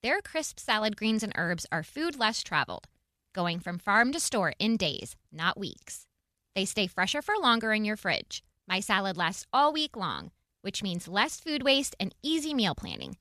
Their crisp salad greens and herbs are food less traveled, going from farm to store in days, not weeks. They stay fresher for longer in your fridge. My salad lasts all week long, which means less food waste and easy meal planning.